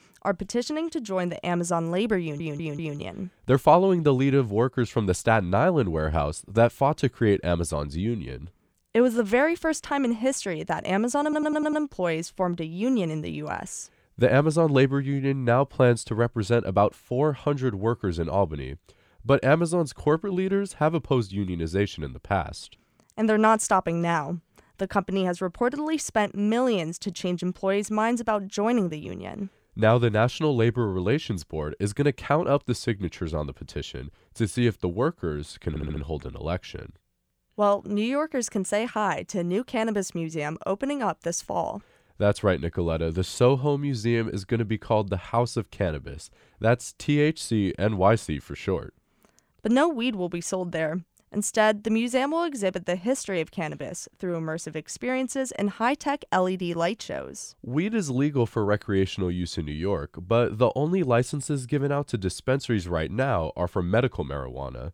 are petitioning to join the Amazon labor union. They're following the lead of workers from the Staten Island warehouse that fought to create Amazon's union. It was the very first time in history that Amazon employees formed a union in the U.S. The Amazon Labor Union now plans to represent about 400 workers in Albany, but Amazon's corporate leaders have opposed unionization in the past. And they're not stopping now. The company has reportedly spent millions to change employees' minds about joining the union. Now, the National Labor Relations Board is going to count up the signatures on the petition to see if the workers can hold an election. Well, New Yorkers can say hi to a new cannabis museum opening up this fall. That's right, Nicoletta. The Soho Museum is going to be called the House of Cannabis. That's THCNYC for short. But no weed will be sold there. Instead, the museum will exhibit the history of cannabis through immersive experiences and high tech LED light shows. Weed is legal for recreational use in New York, but the only licenses given out to dispensaries right now are for medical marijuana.